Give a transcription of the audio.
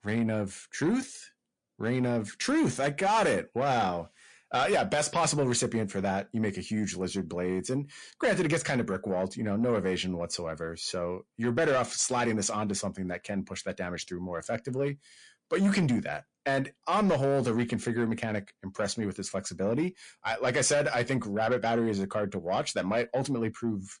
reign of truth reign of truth i got it wow uh, yeah best possible recipient for that you make a huge lizard blades and granted it gets kind of brick walled you know no evasion whatsoever so you're better off sliding this onto something that can push that damage through more effectively but you can do that and on the whole the reconfiguring mechanic impressed me with its flexibility I, like i said i think rabbit battery is a card to watch that might ultimately prove